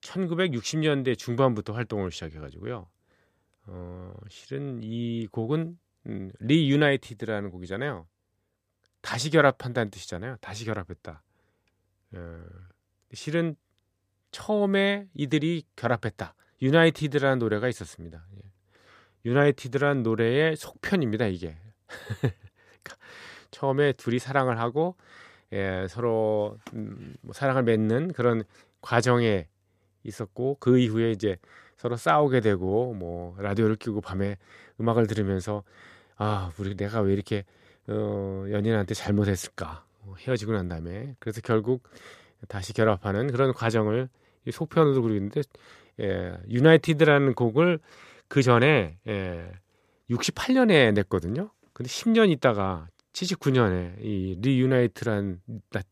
1960년대 중반부터 활동을 시작해가지고요. 어, 실은 이 곡은, 음, 리유나이티드라는 곡이잖아요. 다시 결합한다는 뜻이잖아요. 다시 결합했다. 실은 처음에 이들이 결합했다. 유나이티드라는 노래가 있었습니다. 유나이티드라는 노래의 속편입니다. 이게 처음에 둘이 사랑을 하고 서로 사랑을 맺는 그런 과정에 있었고 그 이후에 이제 서로 싸우게 되고 뭐 라디오를 키고 밤에 음악을 들으면서 아, 우리 내가 왜 이렇게 어, 연인한테 잘못했을까 헤어지고 난 다음에 그래서 결국 다시 결합하는 그런 과정을 이 속편으로 그리는데 유나이티드라는 예, 곡을 그 전에 예, 68년에 냈거든요 근데 10년 있다가 79년에 리유나이트라는